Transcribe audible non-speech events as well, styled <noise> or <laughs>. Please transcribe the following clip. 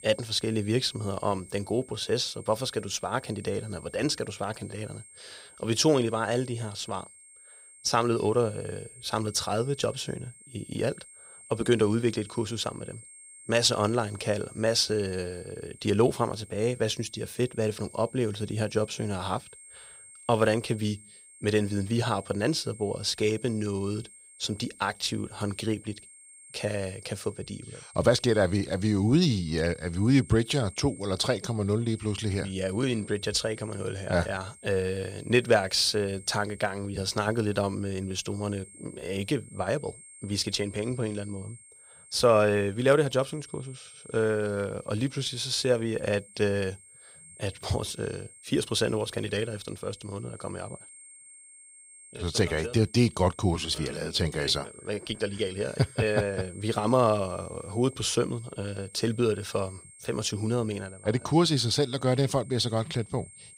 18 forskellige virksomheder, om den gode proces, og hvorfor skal du svare kandidaterne, og hvordan skal du svare kandidaterne. Og vi tog egentlig bare alle de her svar samlet, 8, øh, samlet 30 jobsøgende i, i, alt, og begyndte at udvikle et kursus sammen med dem. Masse online-kald, masse dialog frem og tilbage. Hvad synes de er fedt? Hvad er det for nogle oplevelser, de her jobsøgende har haft? Og hvordan kan vi med den viden, vi har på den anden side af bordet, skabe noget, som de aktivt håndgribeligt kan, kan få værdi af. Og hvad sker der? Er vi, er, vi ude i, er, er vi ude i Bridger 2 eller 3,0 lige pludselig her? Vi er ude i en Bridger 3,0 her. Ja. Ja. Øh, Netværkstankegangen, øh, vi har snakket lidt om med investorerne, er ikke viable. Vi skal tjene penge på en eller anden måde. Så øh, vi laver det her øh, og lige pludselig så ser vi, at, øh, at vores øh, 80% af vores kandidater efter den første måned er kommet i arbejde. Så tænker jeg, det er et godt kursus, vi har lavet, tænker I så. Hvad gik der lige galt her? <laughs> Æ, vi rammer hovedet på sømmet, øh, tilbyder det for 2500, mener jeg. Er det kurset i sig selv, der gør det, at folk bliver så godt klædt på?